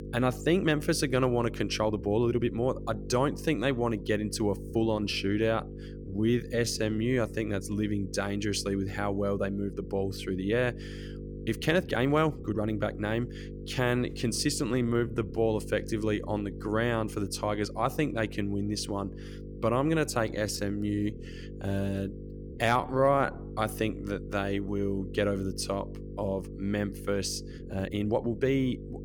And I think Memphis are going to want to control the ball a little bit more. I don't think they want to get into a full on shootout with SMU. I think that's living dangerously with how well they move the ball through the air. If Kenneth Gainwell, good running back name, can consistently move the ball effectively on the ground for the Tigers. I think they can win this one, but I'm going to take SMU uh, outright. I think that they will get over the top of Memphis uh, in what will